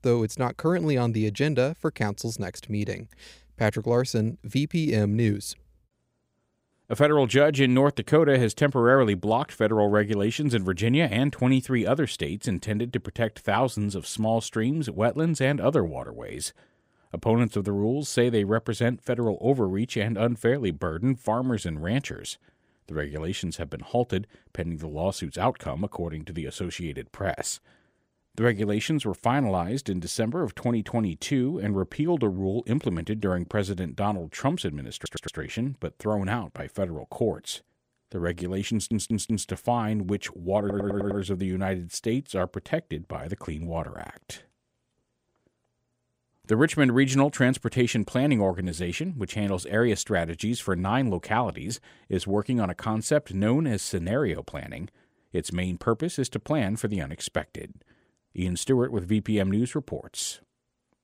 though it's not currently on the agenda for council's next meeting. Patrick Larson, VPM News. A federal judge in North Dakota has temporarily blocked federal regulations in Virginia and 23 other states intended to protect thousands of small streams, wetlands, and other waterways. Opponents of the rules say they represent federal overreach and unfairly burden farmers and ranchers. The regulations have been halted pending the lawsuit's outcome, according to the Associated Press. The regulations were finalized in December of 2022 and repealed a rule implemented during President Donald Trump's administration but thrown out by federal courts. The regulations define which waters of the United States are protected by the Clean Water Act. The Richmond Regional Transportation Planning Organization, which handles area strategies for nine localities, is working on a concept known as scenario planning. Its main purpose is to plan for the unexpected. Ian Stewart with VPM News Reports.